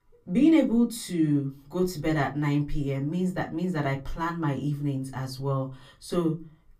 being able to go to bed at nine PM means that means that I plan my evenings as well. So